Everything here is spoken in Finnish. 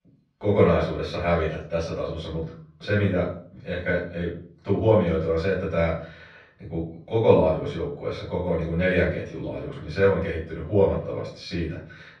kokonaisuudessa hävitä tässä tasossa. Mutta se, mitä ehkä ei tule huomioitua, on se, että tämä niinku, koko laajuus joukkueessa, koko niinku, neljän ketjun laajuus, niin se on kehittynyt huomattavasti siitä.